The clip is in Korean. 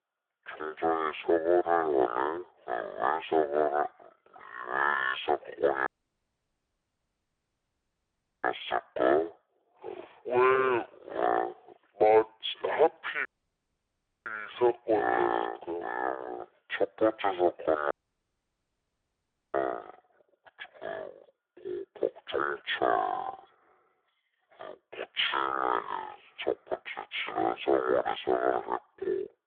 총장이 사과를 하네. 그래서 왜 사과를 왜이 사건이었을까? 왜, 어, 왜. 마치, 하필 이 사건이었을까? 네, 왜냐하면 첫 번째 사건은 그, 그 박종철 그 부친에게 첫 번째 지난 3월에 사과를 했고